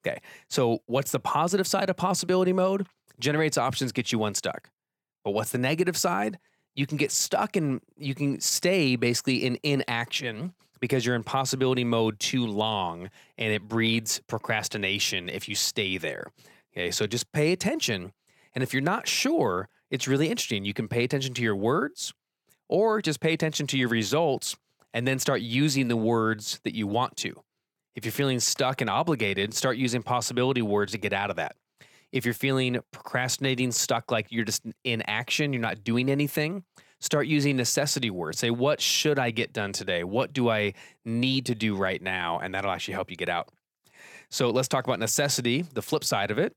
Okay. So, what's the positive side of possibility mode? Generates options, gets you unstuck. But what's the negative side? You can get stuck and you can stay basically in inaction because you're in possibility mode too long and it breeds procrastination if you stay there. Okay, so just pay attention. And if you're not sure, it's really interesting. You can pay attention to your words or just pay attention to your results and then start using the words that you want to. If you're feeling stuck and obligated, start using possibility words to get out of that. If you're feeling procrastinating, stuck like you're just in action, you're not doing anything, start using necessity words. Say, what should I get done today? What do I need to do right now? And that'll actually help you get out. So let's talk about necessity, the flip side of it.